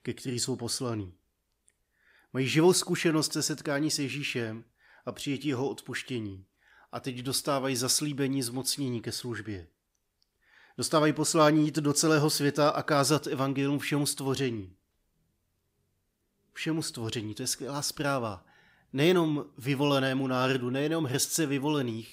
ke který jsou poslaní. Mají živou zkušenost se setkání s Ježíšem a přijetí jeho odpuštění a teď dostávají zaslíbení zmocnění ke službě. Dostávají poslání jít do celého světa a kázat Evangelům všemu stvoření, všemu stvoření. To je skvělá zpráva. Nejenom vyvolenému národu, nejenom hrstce vyvolených,